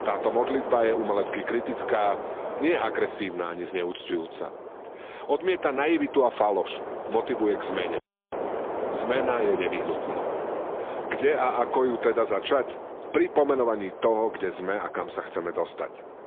Táto modlitba je umelecky kritická, nie agresívna ani zneúctujúca. Odmieta naivitu a faloš, motivuje k zmene. Zmena je nevyhnutná kde a ako ju teda začať? Pri pomenovaní toho, kde sme a kam sa chceme dostať.